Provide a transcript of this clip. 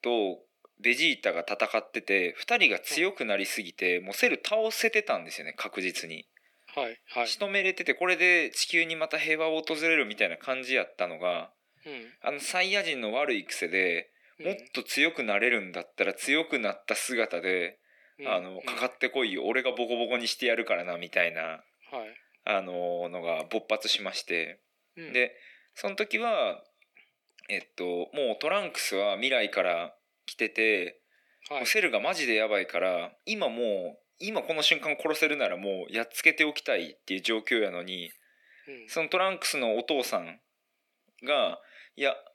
と、ベジータが戦ってて、二人が強くなりすぎて、もうセル倒せてたんですよね、確実に。はい。はい。仕留めれてて、これで地球にまた平和を訪れるみたいな感じやったのが、あのサイヤ人の悪い癖で、もっと強くなれるんだったら強くなった姿で、あの、かかってこいよ。俺がボコボコにしてやるからな、みたいな、はい。あの、のが勃発しまして。で,で、その時は、えっと、もうトランクスは未来から、来てて、はい、セルがマジでやばいから今もう今この瞬間殺せるならもうやっつけておきたいっていう状況やのに、うん、そのトランクスのお父さんが、うん、いや